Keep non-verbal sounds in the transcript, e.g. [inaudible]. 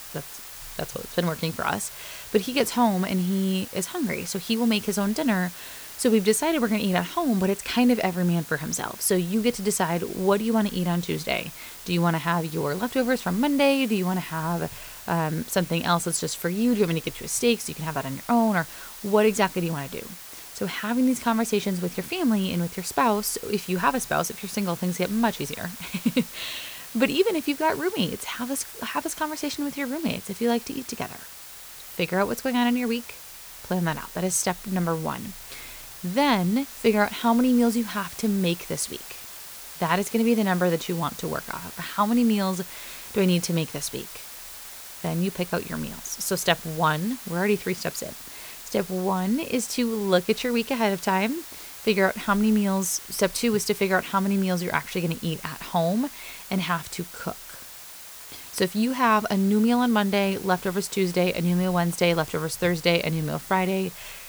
that's that's what's been working for us. But he gets home and he is hungry, so he will make his own dinner. So we've decided we're going to eat at home. But it's kind of every man for himself. So you get to decide what do you want to eat on Tuesday. Do you want to have your leftovers from Monday? Do you want to have um, something else that's just for you? Do you want me to get you a steak so you can have that on your own? Or what exactly do you want to do? So, having these conversations with your family and with your spouse, if you have a spouse, if you're single, things get much easier. [laughs] but even if you've got roommates, have this, have this conversation with your roommates if you like to eat together. Figure out what's going on in your week, plan that out. That is step number one. Then, figure out how many meals you have to make this week. That is going to be the number that you want to work off. How many meals do I need to make this week? Then you pick out your meals. So, step one, we're already three steps in. Step one is to look at your week ahead of time, figure out how many meals. Step two is to figure out how many meals you're actually gonna eat at home and have to cook. So, if you have a new meal on Monday, leftovers Tuesday, a new meal Wednesday, leftovers Thursday, a new meal Friday,